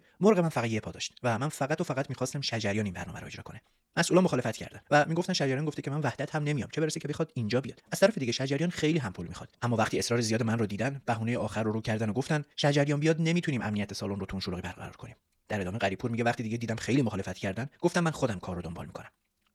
مرغ من فقط یه پا داشت و من فقط و فقط میخواستم شجریان این برنامه را اجرا کنه مسئولان مخالفت کردن و میگفتن شجریان گفته که من وحدت هم نمیام چه برسه که بخواد اینجا بیاد از طرف دیگه شجریان خیلی هم پول میخواد اما وقتی اصرار زیاد من رو دیدن بهونه آخر رو رو کردن و گفتن شجریان بیاد نمیتونیم امنیت سالن رو شلوغی برقرار کنیم در ادامه غریپور میگه وقتی دیگه دیدم خیلی مخالفت کردن گفتم من خودم کار رو دنبال میکنم